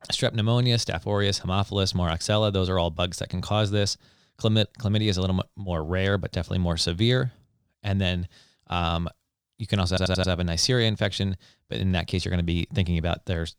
Strep pneumonia, Staph aureus, Haemophilus, Moraxella, those are all bugs that can cause this. Chlamydia is a little more rare, but definitely more severe. And then um, you can also have a Neisseria infection, but in that case, you're going to be thinking about their